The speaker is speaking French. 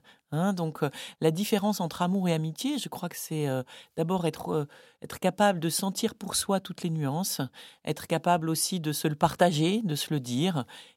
Hein Donc euh, la différence entre amour et amitié, je crois que c'est euh, d'abord être, euh, être capable de sentir pour soi toutes les nuances, être capable aussi de se le partager, de se le dire,